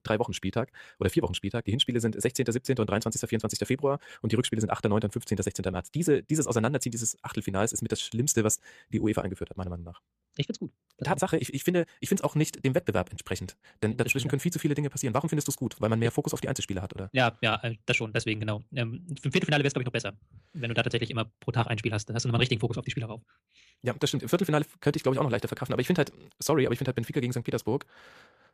Drei-Wochen-Spieltag oder Vier-Wochen-Spieltag. Die Hinspiele sind 16., 17. und 23., 24. Februar und die Rückspiele sind 8., 9. und 15., 16. März. Diese, dieses Auseinanderziehen, dieses Achtelfinals ist mit das Schlimmste, was die UEFA eingeführt hat, meiner Meinung nach. Ich find's gut. Das Tatsache, ich, ich finde, ich finde es auch nicht dem Wettbewerb entsprechend. Denn ja, dazwischen stimmt, können ja. viel zu viele Dinge passieren. Warum findest du es gut? Weil man mehr Fokus auf die Einzelspiele hat, oder? Ja, ja, das schon, deswegen, genau. Für ein Viertelfinale wäre es, glaube ich, noch besser, wenn du da tatsächlich immer pro Tag ein Spiel hast. Dann hast du nochmal einen richtigen Fokus auf die Spieler auf. Ja, das stimmt. Im Viertelfinale könnte ich, glaube ich, auch noch leichter verkraften. Aber ich finde halt, sorry, aber ich finde halt Benfica gegen St. Petersburg.